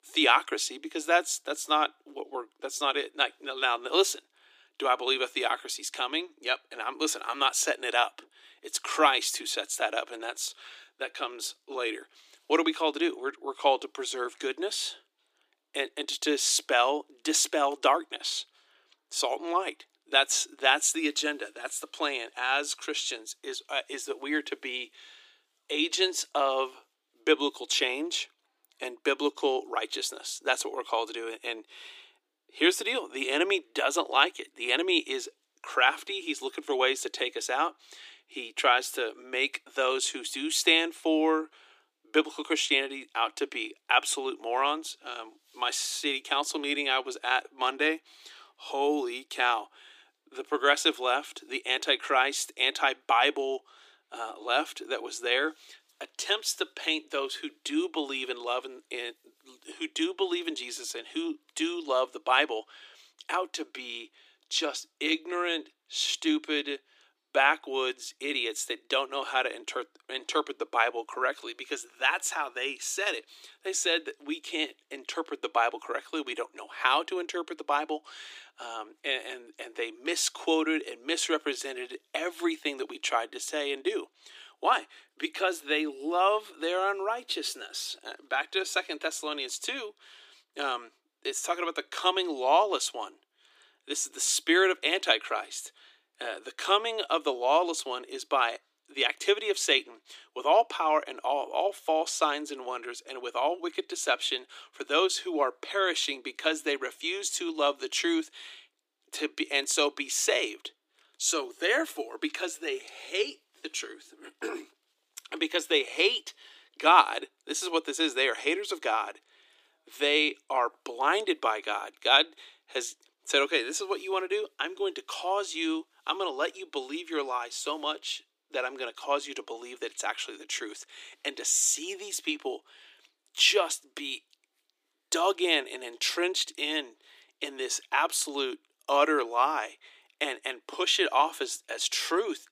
theocracy. Because that's that's not what we're—that's not it. Now, now, listen, do I believe a theocracy is coming? Yep. And I'm listen—I'm not setting it up. It's Christ who sets that up, and that's that comes later. What are we called to do? We're, we're called to preserve goodness and and to dispel dispel darkness salt and light that's that's the agenda that's the plan as Christians is uh, is that we are to be agents of biblical change and biblical righteousness that's what we're called to do and here's the deal the enemy doesn't like it the enemy is crafty he's looking for ways to take us out he tries to make those who do stand for biblical Christianity out to be absolute morons. Um, my city council meeting I was at Monday holy cow the progressive left the antichrist anti-bible uh, left that was there attempts to paint those who do believe in love and, and who do believe in jesus and who do love the bible out to be just ignorant stupid Backwoods idiots that don't know how to inter- interpret the Bible correctly because that's how they said it. They said that we can't interpret the Bible correctly. We don't know how to interpret the Bible, um, and, and and they misquoted and misrepresented everything that we tried to say and do. Why? Because they love their unrighteousness. Back to Second Thessalonians two, um, it's talking about the coming lawless one. This is the spirit of Antichrist. Uh, the coming of the lawless one is by the activity of satan with all power and all, all false signs and wonders and with all wicked deception for those who are perishing because they refuse to love the truth to be, and so be saved so therefore because they hate the truth and because they hate god this is what this is they are haters of god they are blinded by god god has said okay this is what you want to do i'm going to cause you I'm going to let you believe your lie so much that I'm going to cause you to believe that it's actually the truth, and to see these people just be dug in and entrenched in in this absolute utter lie, and and push it off as as truth